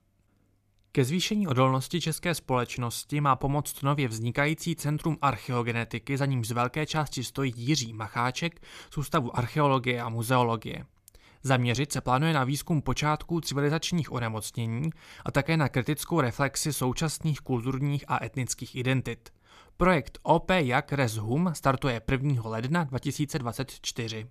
Ke zvýšení odolnosti české společnosti má pomoct nově vznikající Centrum archeogenetiky, za nímž z velké části stojí Jiří Macháček z ústavu archeologie a muzeologie. Zaměřit se plánuje na výzkum počátků civilizačních onemocnění a také na kritickou reflexi současných kulturních a etnických identit. Projekt OP Jak Reshum startuje 1. ledna 2024.